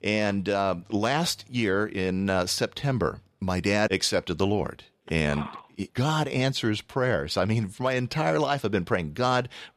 And uh, last year in uh, September, my dad accepted the Lord. And God answers prayers. I mean, for my entire life, I've been praying. God